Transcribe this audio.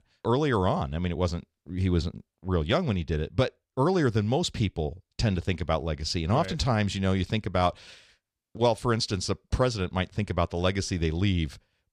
earlier on. I mean, it wasn't he wasn't real young when he did it, but earlier than most people tend to think about legacy and oftentimes right. you know you think about well for instance a president might think about the legacy they leave